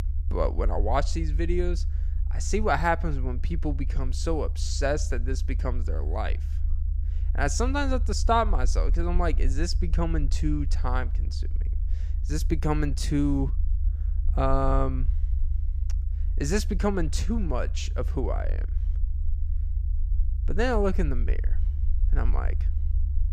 but when i watch these videos i see what happens when people become so obsessed that this becomes their life and i sometimes have to stop myself because i'm like is this becoming too time consuming is this becoming too um is this becoming too much of who i am but then I look in the mirror, and I'm like,